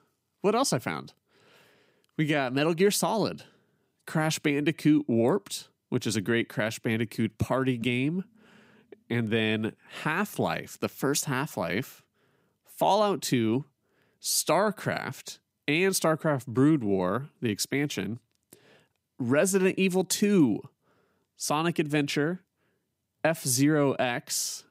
what else I found. We got Metal Gear Solid, Crash Bandicoot Warped, which is a great Crash Bandicoot party game. And then Half Life, the first Half Life, Fallout 2, StarCraft, and StarCraft Brood War, the expansion. Resident Evil 2, Sonic Adventure, F Zero X,